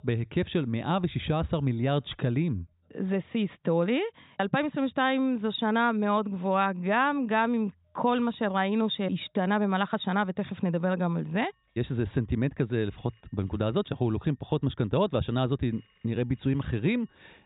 בהיקף של 116 מיליארד שקלים. זה שיא היסטורי. 2022 זו שנה מאוד גבוהה גם, גם עם כל מה שראינו שהשתנה במהלך השנה, ותכף נדבר גם על זה. יש איזה סנטימט כזה, לפחות בנקודה הזאת, שאנחנו לוקחים פחות משכנתאות, והשנה הזאת נראה ביצועים אחרים,